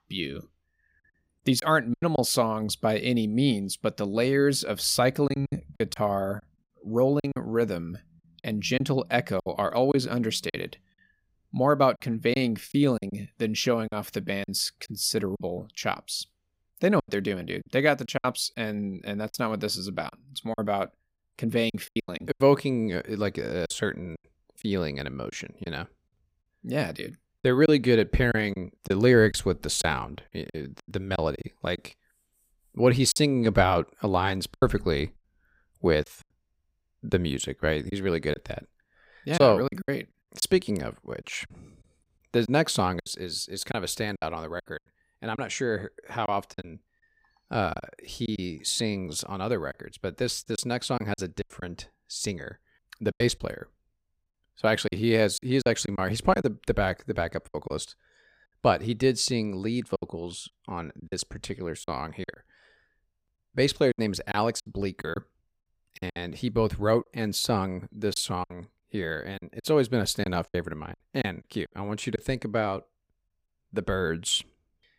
These aren't minimal songs by any means, but the layers of cycling guitar, rolling rhythm... And gentle echo are always understated. More about conveying feeling than showing off the band's considerable chops. They know what they're doing, dude. They got the chops, and, and that's not what this is about. It's more about conveying feeling, evoking like a certain feeling and emotion, you know? Yeah, dude. They're really good at pairing the lyrics with the sound, the melody. Like what he's singing about aligns perfectly with the music, right? He's really good at that. Yeah, so, really great. Speaking of which, the next song is, is is kind of a standout on the record. And I'm not sure how often uh, he sings on other records, but this this next song has a different singer, the bass player. So actually he has he is actually my mar- he's probably the, the back the backup vocalist. But he did sing lead vocals on this particular song here. Bass player's name is Alex Bleeker. And he both wrote and sung this song here, and it's always been a standout favorite of mine. And cute, I want you to think about the birds